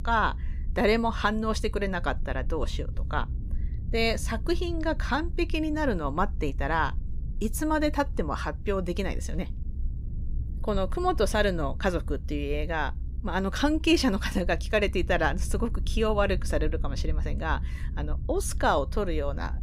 か、誰も反応してくれなかったらどうしようとか。で、作品が完璧になるのを待っていたらいつまで経っても発表できないですよね。この、雲と猿の家族っていう映画、まあ、あの関係者の方が聞かれていたら、すごく気を悪くされるかもしれませんが、あの、オスカーを撮るような